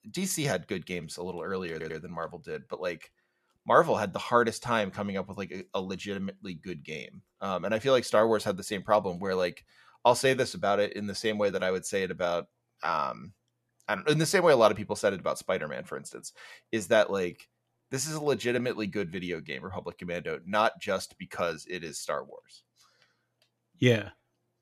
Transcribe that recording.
DC had good games a little earlier than Marvel did, but like Marvel had the hardest time coming up with like a, a legitimately good game, um, and I feel like Star Wars had the same problem. Where like I'll say this about it in the same way that I would say it about. Um, I don't, in the same way, a lot of people said it about Spider-Man, for instance, is that like this is a legitimately good video game, Republic Commando, not just because it is Star Wars. Yeah,